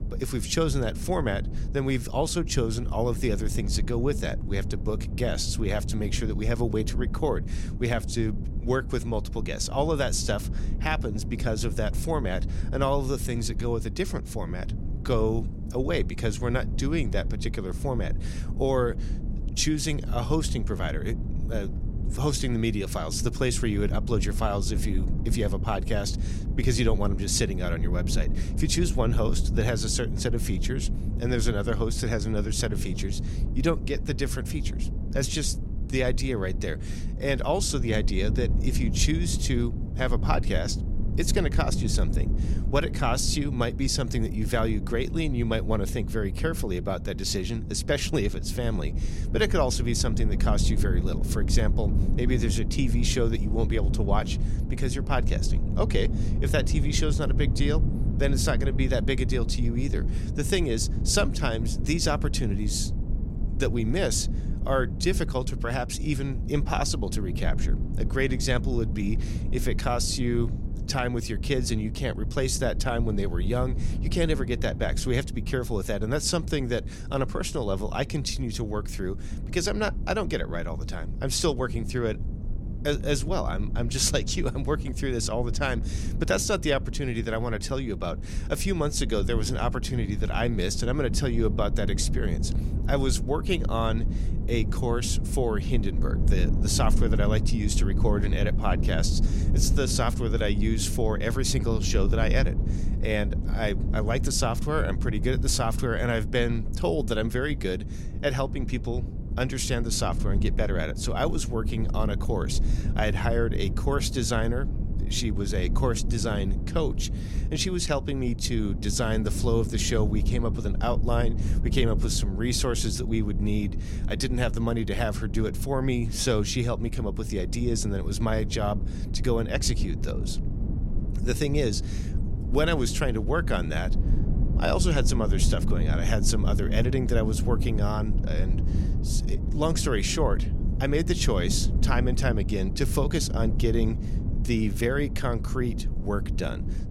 but if we've chosen that format, then we've also chosen all of the other things that go with that. We have to book guests. We have to make sure that we have a way to record. We have to work with multiple guests. All of that stuff happens because of that format. And all of the things that go with a different format go away because we're not doing that particular format. Or choosing a hosting provider. It, uh, hosting the media files the place where you would upload your files if you if you have a podcast because you don't want them just sitting out on your website if you choose one host that has a certain set of features and there's another host that has another set of features you don't get the different features that's just the idea right there and also the idea that if you choose to have a podcast it's going to cost you something. What it costs you might be something that you value greatly, and you might want to think very carefully about that decision, especially if it's family. But it could also be something that costs you very little. For example, maybe there's a TV show that you won't be able to watch because you're podcasting. Okay, if that TV show is not a big deal, then it's not going to be that big a deal to you either. The thing is, sometimes these opportunities that we miss are difficult or perhaps even impossible to recapture. A great example would be if it costs you. Time with your kids, and you can't replace that time when they were young, you can't ever get that back. So, we have to be careful with that. And that's something that, on a personal level, I continue to work through because I'm not, I don't get it right all the time. I'm still working through it. As well. I'm, I'm just like you. I'm working through this all the time, but that's not the opportunity that I want to tell you about. A few months ago, there was an opportunity that I missed, and I'm going to tell you about that experience. I was working on a course for Hindenburg, the, the software that I like to use to record and edit podcasts. It's the software that I use for every single show that I edit. And I I like the software. I'm pretty good at the software. And I've been told that I'm very good at helping people. Understand the software and get better at it. So, I was working on a course. I had hired a course designer. She was a course design coach, and she was helping me to design the flow of the show. We came up with an outline, we came up with some resources that we would need. I didn't have the money to have her do it for me, so she helped me come up with the ideas, and then it was my job to go and execute those. The thing is, when I was trying to work on that, I also had some other stuff going on. I had some other editing that I was working on. And long story short, I made the choice time and time again to focus on getting the very concrete work done,